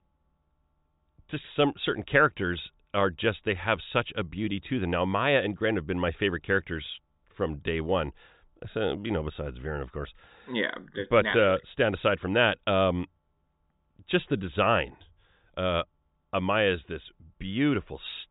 just some certain characters are just they have such a beauty to them. Now Maya and Grant have been my favorite characters from day one, so, you know. Besides Viren, of course. Yeah, but uh, stand aside from that. Um, just the design, uh, Amaya is this beautiful,